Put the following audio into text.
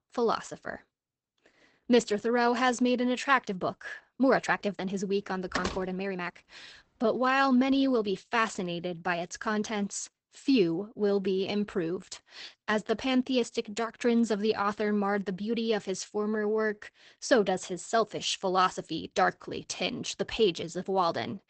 philosopher. Mr. Thoreau has made an attractive book, more attractive than his week on the Concord and Merrimack, but while many will be fascinated by its contents, few will be improved as the pantheistic doctrines of the author marred the beauty of his former work so does his selfish philosophy darkly tinge the pages of walden